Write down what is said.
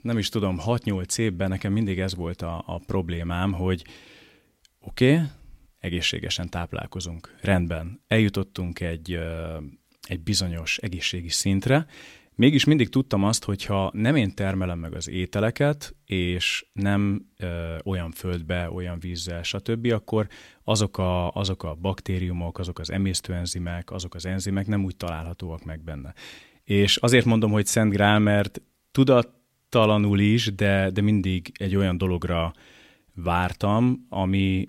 nem is tudom, 6-8 évben nekem mindig ez volt a, a problémám, hogy oké, okay, Egészségesen táplálkozunk. Rendben. Eljutottunk egy, egy bizonyos egészségi szintre. Mégis mindig tudtam azt, hogy ha nem én termelem meg az ételeket, és nem olyan földbe, olyan vízzel, stb., akkor azok a, azok a baktériumok, azok az emésztőenzimek, azok az enzimek nem úgy találhatóak meg benne. És azért mondom, hogy Szent grál, mert tudattalanul is, de, de mindig egy olyan dologra, vártam, ami,